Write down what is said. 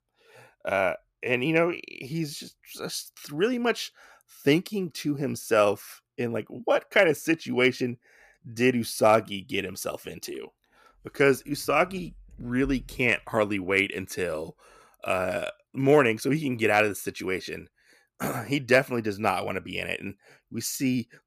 Uh, and you know, he's just, just really much thinking to himself in like, what kind of situation did Usagi get himself into? Because Usagi really can't hardly wait until uh morning so he can get out of the situation he definitely does not want to be in it and we see